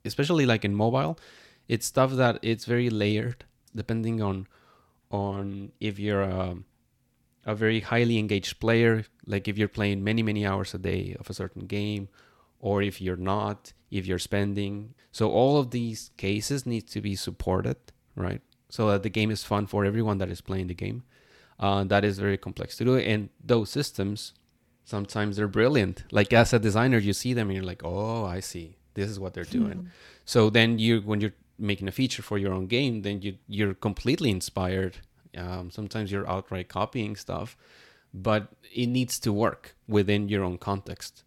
especially like in mobile. It's stuff that it's very layered, depending on on if you're a. A very highly engaged player, like if you're playing many many hours a day of a certain game, or if you're not, if you're spending, so all of these cases need to be supported, right? So that the game is fun for everyone that is playing the game. Uh, that is very complex to do, and those systems, sometimes they're brilliant. Like as a designer, you see them and you're like, oh, I see. This is what they're doing. Mm-hmm. So then you, when you're making a feature for your own game, then you you're completely inspired. Um, sometimes you're outright copying stuff, but it needs to work within your own context,